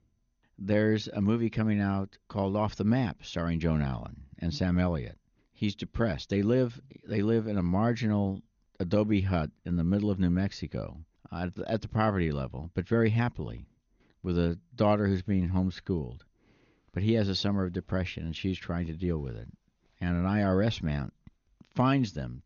There's a movie coming out called Off the Map, starring Joan Allen and Sam Elliott. He's depressed. They live they live in a marginal adobe hut in the middle of New Mexico. Uh, at, the, at the poverty level but very happily with a daughter who's being homeschooled but he has a summer of depression and she's trying to deal with it and an irs man finds them